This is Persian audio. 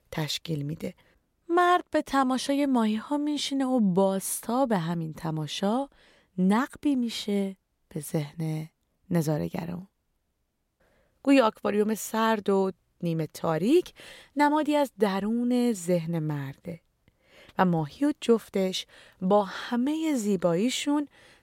تشکیل میده. مرد به تماشای ماهی ها میشینه و باستا به همین تماشا نقبی میشه به ذهن نظارگر اون. گوی آکواریوم سرد و نیمه تاریک نمادی از درون ذهن مرده و ماهی و جفتش با همه زیباییشون